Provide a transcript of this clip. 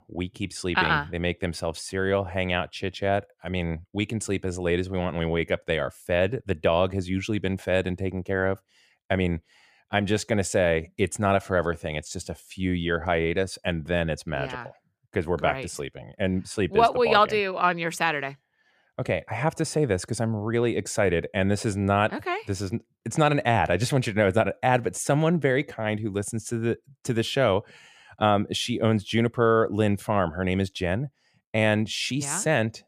we keep sleeping uh-uh. they make themselves cereal hang out chit chat i mean we can sleep as late as we want when we wake up they are fed the dog has usually been fed and taken care of i mean i'm just gonna say it's not a forever thing it's just a few year hiatus and then it's magical because yeah. we're Great. back to sleeping and sleep what is what will ball y'all game. do on your saturday okay i have to say this because i'm really excited and this is not okay. this is it's not an ad i just want you to know it's not an ad but someone very kind who listens to the to the show um, she owns juniper lynn farm her name is jen and she yeah. sent